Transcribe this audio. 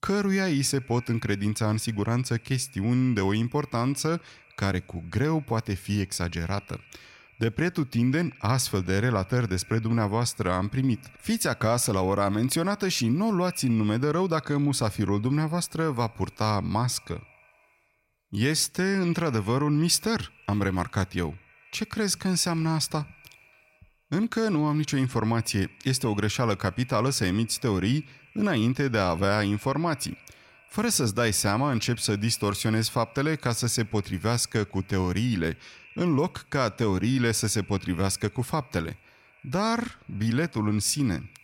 căruia îi se pot încredința în siguranță chestiuni de o importanță care cu greu poate fi exagerată. De pretutindeni, astfel de relatări despre dumneavoastră am primit. Fiți acasă la ora menționată și nu o luați în nume de rău dacă musafirul dumneavoastră va purta mască. Este într-adevăr un mister, am remarcat eu. Ce crezi că înseamnă asta? Încă nu am nicio informație. Este o greșeală capitală să emiți teorii înainte de a avea informații. Fără să-ți dai seama, încep să distorsionez faptele ca să se potrivească cu teoriile, în loc ca teoriile să se potrivească cu faptele. Dar biletul în sine,